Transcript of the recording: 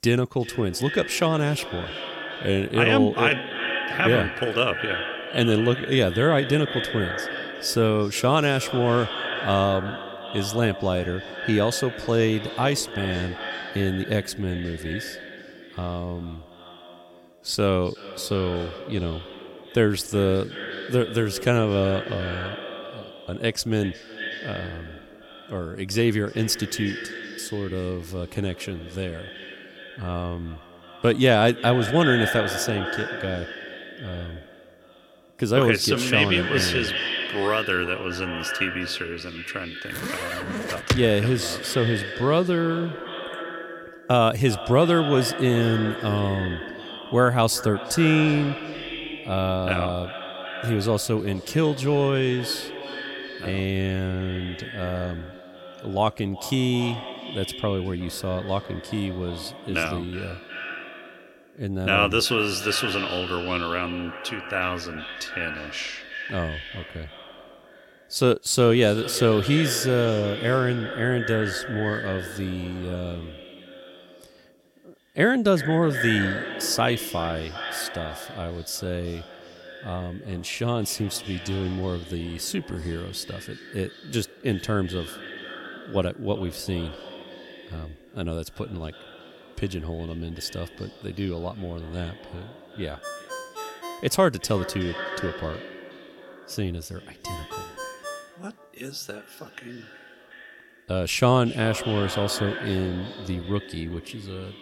twins look up sean ashmore and I, am, it, I have yeah. them pulled up yeah and then look yeah they're identical twins so sean ashmore um, is lamplighter he also played Iceman in the x-men movies um, so so you know there's the there, there's kind of a, a, a an x-men um, or Xavier Institute sort of uh, connection there um, but yeah I, I was wondering if that was the same ki- guy because um, I okay, was so it was Aaron. his brother that was in this tv series and i'm trying to think about to yeah his so his brother uh his brother was in um warehouse 13 uh no. he was also in killjoys no. and um lock and key that's probably where you saw it lock and key was is no. the uh in that now this was this was an older one around 2010 ish Oh, okay. So so yeah, so he's uh, Aaron Aaron does more of the um, Aaron does more of the sci-fi stuff, I would say um, and Sean seems to be doing more of the superhero stuff. It, it just in terms of what what we've seen. Um, I know that's putting like pigeonholing them into stuff, but they do a lot more than that, but yeah. It's hard to tell the two two apart seen as they're identical. What is that fucking uh, Sean Ashmore is also in The Rookie, which is a